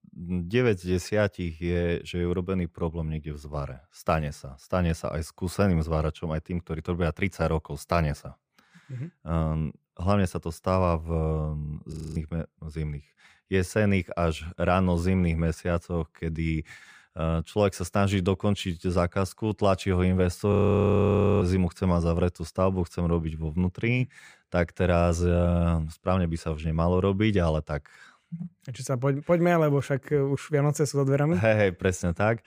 9 z 10 je, že je urobený problém niekde v zvare. Stane sa. Stane sa aj skúseným zváračom, aj tým, ktorí to robia 30 rokov. Stane sa. Mm-hmm. Hlavne sa to stáva v zimných, zimných, jesených až ráno zimných mesiacoch, kedy človek sa snaží dokončiť zákazku tlačí ho investor cez zimu chcem mať zavretú stavbu, chcem robiť vo vnútri. Tak teraz správne by sa už nemalo robiť, ale tak... Čiže sa poďme, lebo však už Vianoce sú za dverami. Hej, hey, presne tak.